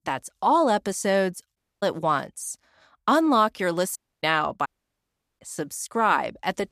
That's all episodes at once. Unlock your listening now by subscribe at the